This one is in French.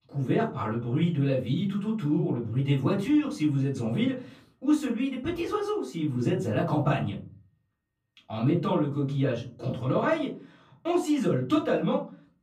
couvert par le bruit de la vie tout autour, le bruit des voitures si vous êtes en ville, ou celui des petits oiseaux si vous êtes à la campagne. En mettant le coquillage contre l'oreille, on s'isole totalement